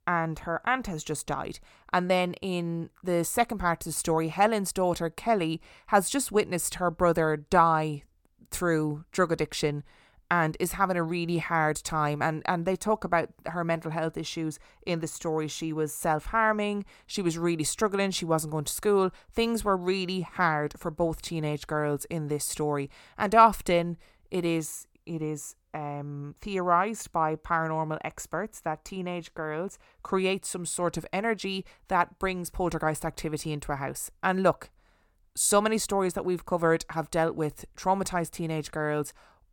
and her aunt has just died. And then in the second part of the story, Helen's daughter, Kelly, has just witnessed her brother die through drug addiction. And is having a really hard time, and and they talk about her mental health issues in the story. She was self-harming. She was really struggling. She wasn't going to school. Things were really hard for both teenage girls in this story. And often it is it is um, theorized by paranormal experts that teenage girls create some sort of energy that brings poltergeist activity into a house. And look, so many stories that we've covered have dealt with traumatized teenage girls.